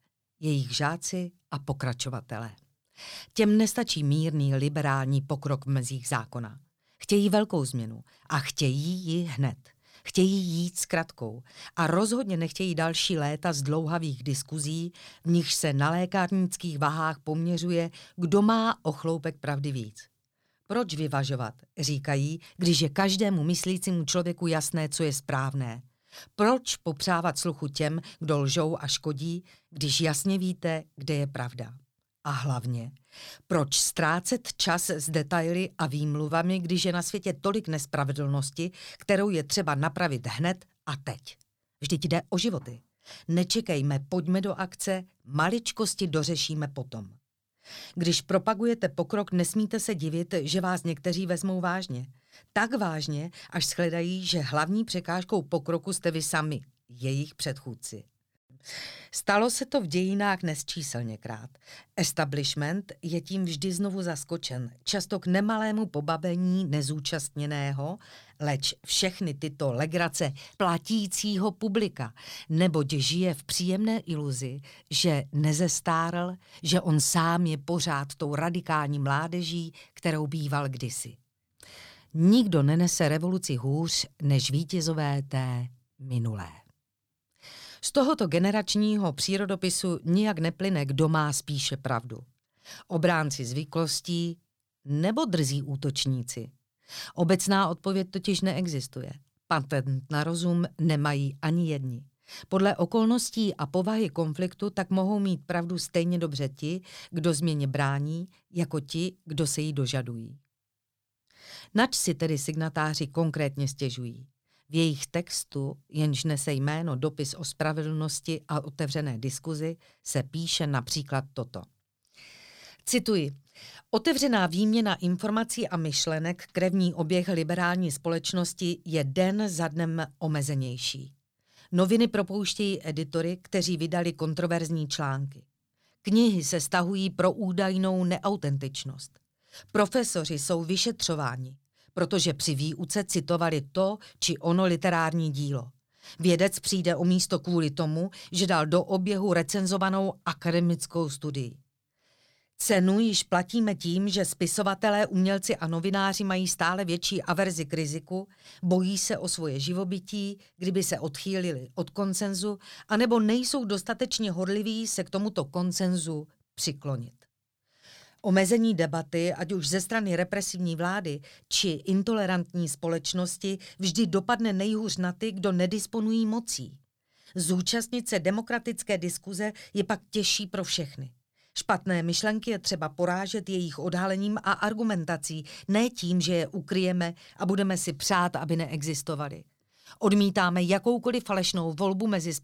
Jejich žáci a pokračovatele. Těm nestačí mírný liberální pokrok v mezích zákona. Chtějí velkou změnu a chtějí ji hned. Chtějí jít s kratkou a rozhodně nechtějí další léta z dlouhavých diskuzí, v nich se na lékárnických vahách poměřuje, kdo má ochloupek pravdy víc. Proč vyvažovat, říkají, když je každému myslícímu člověku jasné, co je správné, proč popřávat sluchu těm, kdo lžou a škodí, když jasně víte, kde je pravda? A hlavně, proč ztrácet čas s detaily a výmluvami, když je na světě tolik nespravedlnosti, kterou je třeba napravit hned a teď? Vždyť jde o životy. Nečekejme, pojďme do akce, maličkosti dořešíme potom. Když propagujete pokrok, nesmíte se divit, že vás někteří vezmou vážně. Tak vážně, až shledají, že hlavní překážkou pokroku jste vy sami, jejich předchůdci. Stalo se to v dějinách nesčíselněkrát. Establishment je tím vždy znovu zaskočen, často k nemalému pobabení nezúčastněného, leč všechny tyto legrace platícího publika, nebo žije v příjemné iluzi, že nezestárl, že on sám je pořád tou radikální mládeží, kterou býval kdysi. Nikdo nenese revoluci hůř než vítězové té minulé. Z tohoto generačního přírodopisu nijak neplyne, kdo má spíše pravdu. Obránci zvyklostí nebo drzí útočníci. Obecná odpověď totiž neexistuje. Patent na rozum nemají ani jedni. Podle okolností a povahy konfliktu tak mohou mít pravdu stejně dobře ti, kdo změně brání, jako ti, kdo se jí dožadují. Nač si tedy signatáři konkrétně stěžují? V jejich textu, jenž nese jméno dopis o spravedlnosti a otevřené diskuzi, se píše například toto. Cituji: Otevřená výměna informací a myšlenek, krevní oběh liberální společnosti je den za dnem omezenější. Noviny propouštějí editory, kteří vydali kontroverzní články. Knihy se stahují pro údajnou neautentičnost. Profesoři jsou vyšetřováni, protože při výuce citovali to či ono literární dílo. Vědec přijde o místo kvůli tomu, že dal do oběhu recenzovanou akademickou studii. Cenu již platíme tím, že spisovatelé, umělci a novináři mají stále větší averzi k riziku, bojí se o svoje živobytí, kdyby se odchýlili od koncenzu, anebo nejsou dostatečně hodliví se k tomuto koncenzu přiklonit. Omezení debaty, ať už ze strany represivní vlády či intolerantní společnosti, vždy dopadne nejhůř na ty, kdo nedisponují mocí. Zúčastnit se demokratické diskuze je pak těžší pro všechny. Špatné myšlenky je třeba porážet jejich odhalením a argumentací, ne tím, že je ukryjeme a budeme si přát, aby neexistovaly. Odmítáme jakoukoliv falešnou volbu mezi